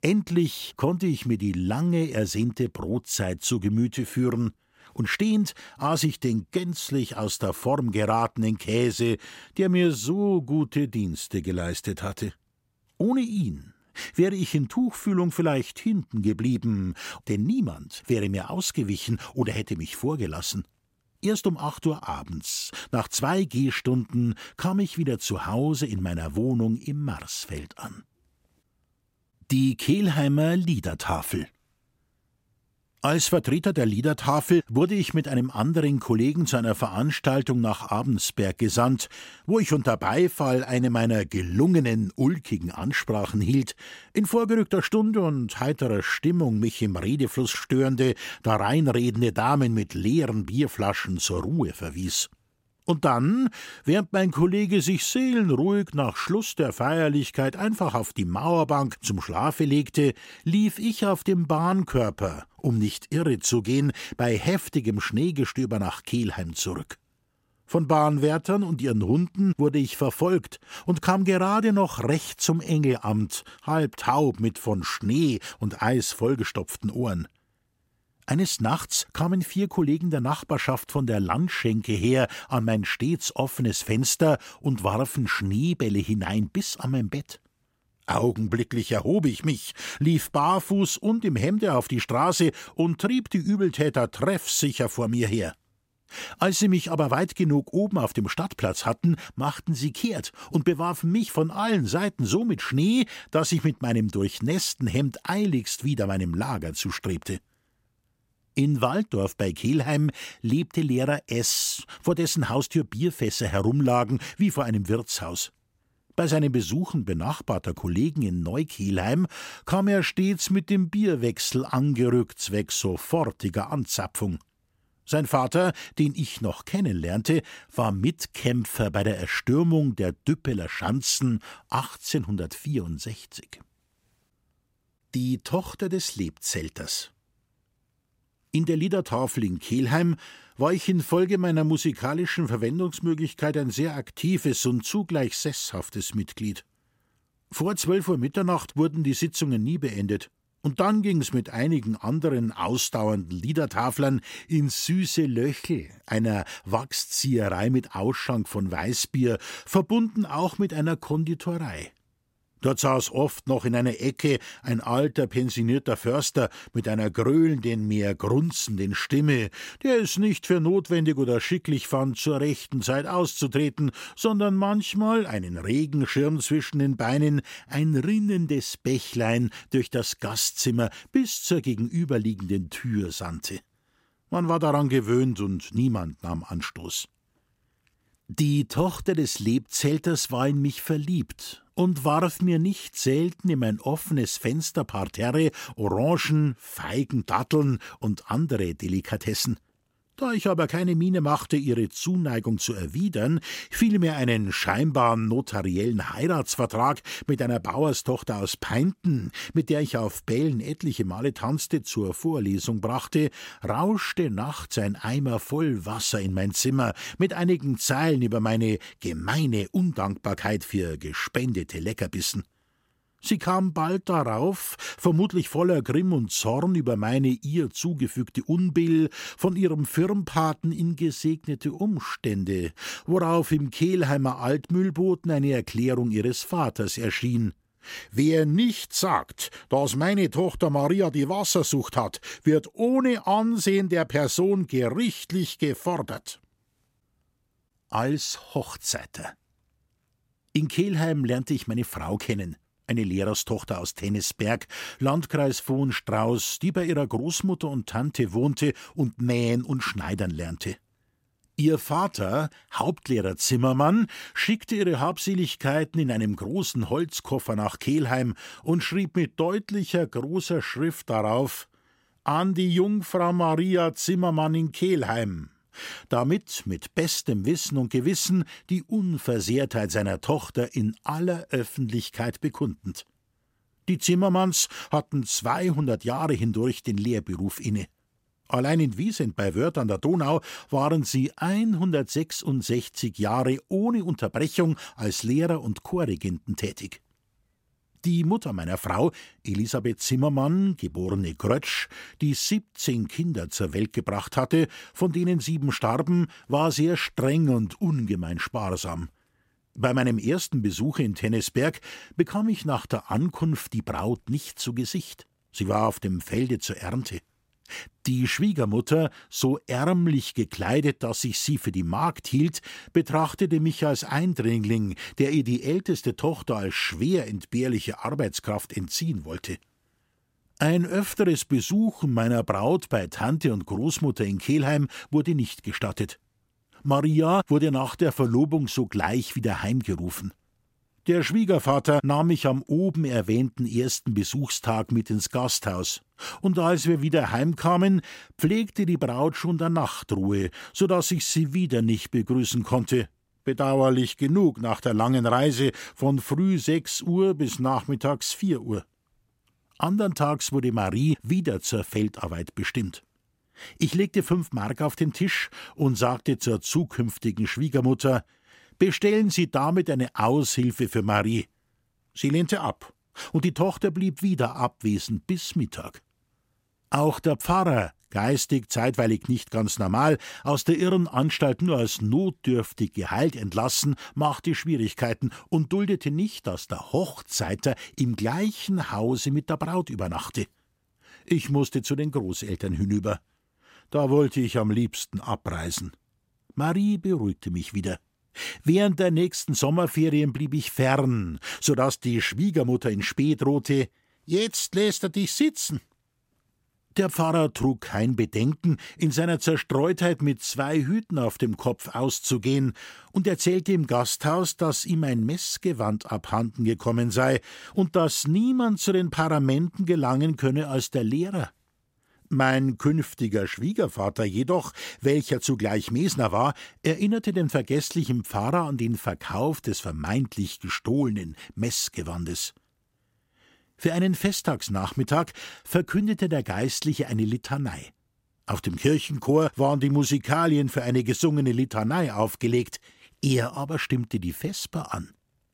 Endlich konnte ich mir die lange ersehnte Brotzeit zu Gemüte führen, und stehend aß ich den gänzlich aus der Form geratenen Käse, der mir so gute Dienste geleistet hatte. Ohne ihn wäre ich in Tuchfühlung vielleicht hinten geblieben, denn niemand wäre mir ausgewichen oder hätte mich vorgelassen. Erst um acht Uhr abends, nach zwei Gehstunden, kam ich wieder zu Hause in meiner Wohnung im Marsfeld an. Die Kehlheimer Liedertafel als Vertreter der Liedertafel wurde ich mit einem anderen Kollegen zu einer Veranstaltung nach Abensberg gesandt, wo ich unter Beifall eine meiner gelungenen, ulkigen Ansprachen hielt, in vorgerückter Stunde und heiterer Stimmung mich im Redefluss störende, da redende Damen mit leeren Bierflaschen zur Ruhe verwies. Und dann, während mein Kollege sich seelenruhig nach Schluss der Feierlichkeit einfach auf die Mauerbank zum Schlafe legte, lief ich auf dem Bahnkörper, um nicht irre zu gehen, bei heftigem Schneegestöber nach Kelheim zurück. Von Bahnwärtern und ihren Hunden wurde ich verfolgt und kam gerade noch recht zum Engelamt, halb taub mit von Schnee und Eis vollgestopften Ohren. Eines Nachts kamen vier Kollegen der Nachbarschaft von der Landschenke her an mein stets offenes Fenster und warfen Schneebälle hinein bis an mein Bett. Augenblicklich erhob ich mich, lief barfuß und im Hemde auf die Straße und trieb die Übeltäter treffsicher vor mir her. Als sie mich aber weit genug oben auf dem Stadtplatz hatten, machten sie Kehrt und bewarfen mich von allen Seiten so mit Schnee, dass ich mit meinem durchnäßten Hemd eiligst wieder meinem Lager zustrebte. In Waldorf bei Kehlheim lebte Lehrer S., vor dessen Haustür Bierfässer herumlagen, wie vor einem Wirtshaus. Bei seinen Besuchen benachbarter Kollegen in Neukehlheim kam er stets mit dem Bierwechsel angerückt, zweck sofortiger Anzapfung. Sein Vater, den ich noch kennenlernte, war Mitkämpfer bei der Erstürmung der Düppeler Schanzen 1864. Die Tochter des Lebzelters. In der Liedertafel in Kelheim war ich infolge meiner musikalischen Verwendungsmöglichkeit ein sehr aktives und zugleich sesshaftes Mitglied. Vor zwölf Uhr Mitternacht wurden die Sitzungen nie beendet. Und dann ging es mit einigen anderen ausdauernden Liedertaflern in Süße Löchel, einer Wachszieherei mit Ausschank von Weißbier, verbunden auch mit einer Konditorei. Dort saß oft noch in einer Ecke ein alter pensionierter Förster mit einer gröhlenden, mehr grunzenden Stimme, der es nicht für notwendig oder schicklich fand, zur rechten Zeit auszutreten, sondern manchmal einen Regenschirm zwischen den Beinen ein rinnendes Bächlein durch das Gastzimmer bis zur gegenüberliegenden Tür sandte. Man war daran gewöhnt und niemand nahm Anstoß. Die Tochter des Lebzelters war in mich verliebt und warf mir nicht selten in mein offenes Fenster Parterre, Orangen, Feigen, Datteln und andere Delikatessen, da ich aber keine Miene machte ihre Zuneigung zu erwidern vielmehr einen scheinbaren notariellen Heiratsvertrag mit einer Bauerstochter aus Peinten mit der ich auf Bällen etliche Male tanzte zur Vorlesung brachte rauschte nachts ein Eimer voll Wasser in mein Zimmer mit einigen Zeilen über meine gemeine Undankbarkeit für gespendete Leckerbissen Sie kam bald darauf, vermutlich voller Grimm und Zorn über meine ihr zugefügte Unbill, von ihrem Firmpaten in gesegnete Umstände, worauf im Kehlheimer Altmühlboten eine Erklärung ihres Vaters erschien Wer nicht sagt, dass meine Tochter Maria die Wassersucht hat, wird ohne Ansehen der Person gerichtlich gefordert. Als Hochzeiter. In Kehlheim lernte ich meine Frau kennen, eine Lehrerstochter aus Tennisberg, Landkreis von Strauß, die bei ihrer Großmutter und Tante wohnte und mähen und schneidern lernte. Ihr Vater, Hauptlehrer Zimmermann, schickte ihre Habseligkeiten in einem großen Holzkoffer nach Kehlheim und schrieb mit deutlicher großer Schrift darauf An die Jungfrau Maria Zimmermann in Kehlheim. Damit mit bestem Wissen und Gewissen die Unversehrtheit seiner Tochter in aller Öffentlichkeit bekundend. Die Zimmermanns hatten 200 Jahre hindurch den Lehrberuf inne. Allein in Wiesent bei Wörth an der Donau waren sie 166 Jahre ohne Unterbrechung als Lehrer und Chorregenten tätig. Die Mutter meiner Frau, Elisabeth Zimmermann, geborene Grötsch, die siebzehn Kinder zur Welt gebracht hatte, von denen sieben starben, war sehr streng und ungemein sparsam. Bei meinem ersten Besuch in Tennisberg bekam ich nach der Ankunft die Braut nicht zu Gesicht. Sie war auf dem Felde zur Ernte. Die Schwiegermutter, so ärmlich gekleidet, dass ich sie für die Magd hielt, betrachtete mich als Eindringling, der ihr die älteste Tochter als schwer entbehrliche Arbeitskraft entziehen wollte. Ein öfteres Besuchen meiner Braut bei Tante und Großmutter in Kelheim wurde nicht gestattet. Maria wurde nach der Verlobung sogleich wieder heimgerufen der schwiegervater nahm mich am oben erwähnten ersten besuchstag mit ins gasthaus und als wir wieder heimkamen pflegte die braut schon der nachtruhe so daß ich sie wieder nicht begrüßen konnte bedauerlich genug nach der langen reise von früh sechs uhr bis nachmittags vier uhr andern tags wurde marie wieder zur feldarbeit bestimmt ich legte fünf mark auf den tisch und sagte zur zukünftigen schwiegermutter Bestellen Sie damit eine Aushilfe für Marie. Sie lehnte ab, und die Tochter blieb wieder abwesend bis Mittag. Auch der Pfarrer, geistig zeitweilig nicht ganz normal, aus der Irrenanstalt nur als notdürftig geheilt entlassen, machte Schwierigkeiten und duldete nicht, dass der Hochzeiter im gleichen Hause mit der Braut übernachte. Ich musste zu den Großeltern hinüber. Da wollte ich am liebsten abreisen. Marie beruhigte mich wieder. Während der nächsten Sommerferien blieb ich fern, so daß die Schwiegermutter in Spät drohte, Jetzt lässt er dich sitzen. Der Pfarrer trug kein Bedenken, in seiner Zerstreutheit mit zwei Hüten auf dem Kopf auszugehen und erzählte im Gasthaus, daß ihm ein Messgewand abhanden gekommen sei und daß niemand zu den Paramenten gelangen könne als der Lehrer. Mein künftiger Schwiegervater, jedoch, welcher zugleich Mesner war, erinnerte den vergesslichen Pfarrer an den Verkauf des vermeintlich gestohlenen Messgewandes. Für einen Festtagsnachmittag verkündete der Geistliche eine Litanei. Auf dem Kirchenchor waren die Musikalien für eine gesungene Litanei aufgelegt, er aber stimmte die Vesper an.